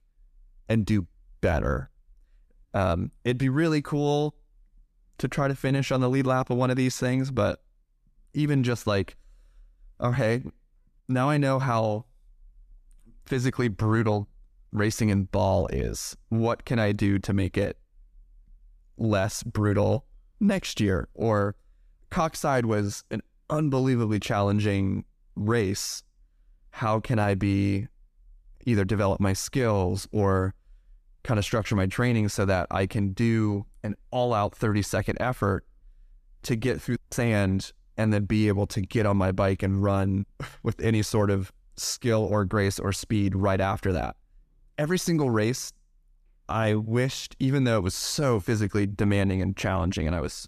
and do better? Um, it'd be really cool to try to finish on the lead lap of one of these things, but even just like, okay, now I know how physically brutal racing in ball is. What can I do to make it less brutal next year? Or Coxside was an unbelievably challenging race how can i be either develop my skills or kind of structure my training so that i can do an all out 30 second effort to get through the sand and then be able to get on my bike and run with any sort of skill or grace or speed right after that every single race i wished even though it was so physically demanding and challenging and i was